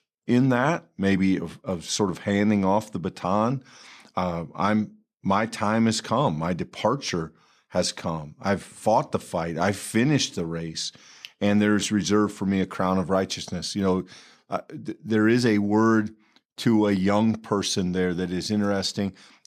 in that, maybe of, of sort of handing off the baton. Uh, I'm my time has come, my departure has come. I've fought the fight, I've finished the race, and there's reserved for me a crown of righteousness. You know, uh, th- there is a word to a young person there that is interesting.